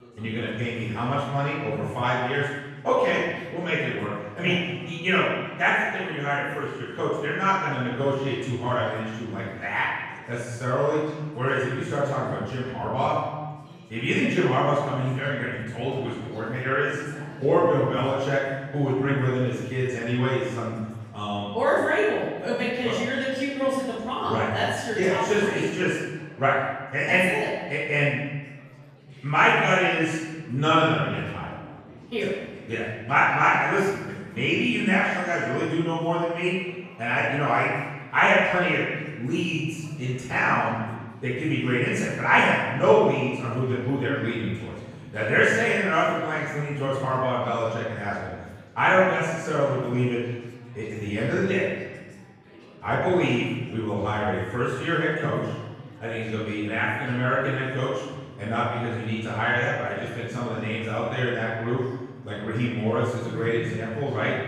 and you're gonna pay me how much money over five years? Okay, we'll make it work. I mean, yeah. you know, that's the thing when you hire a first year coach, they're not gonna negotiate too hard on an issue like that necessarily. Whereas if you start talking about Jim Harbaugh, if you think Jim Harbaugh's coming here and gonna be told who his coordinator is, exactly. or yeah. Bill Belichick, who would bring with him his kids anyway, his son um, Or Vrabel, because but, you're the cute girls at the prom. Right. That's your yeah, top it's just, three. It's just right. And, That's and, it. And my gut is none of them are getting hired. Here. Yeah. My my I listen, maybe you national guys really do know more than me. And I, you know, I I have plenty of leads in town. They give me great insight, but I have no leads on who the, who they're leaning towards. Now, they're saying that Arthur Blank's leaning towards Harbaugh and Belichick and has been. I don't necessarily believe it. At the end of the day, I believe we will hire a first year head coach. I think he's going to be an African American head coach, and not because you need to hire that, but I just think some of the names out there in that group, like Raheem Morris is a mm-hmm. great example, right?